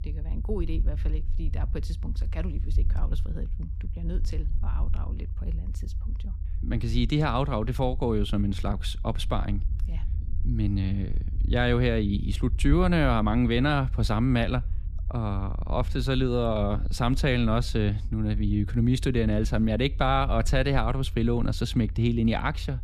det kan være en god idé, i hvert fald ikke, fordi der på et tidspunkt, så kan du lige pludselig ikke køre autosfri, du, du bliver nødt til at afdrage lidt på et eller andet tidspunkt. Jo. Man kan sige, at det her afdrag, det foregår jo som en slags opsparing. Ja. Men øh, jeg er jo her i, i sluttyverne og har mange venner på samme alder, og ofte så lyder samtalen også, nu er vi økonomistuderende alle sammen, er det ikke bare at tage det her autosfri lån og så smække det hele ind i aktier,